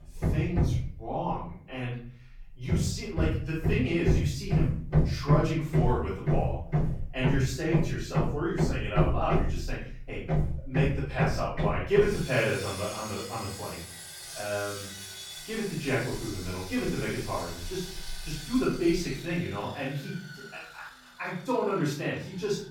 things wrong and you see like the thing is you see him trudging forward with the ball and you're saying to yourself or you're saying it out loud you're just saying hey make the pass out wide give it to perez on the on the on the flank um Give it to Jekyll through the middle. Give it to Mikatar. Just just do the basic thing, you know? And he I don't understand. He just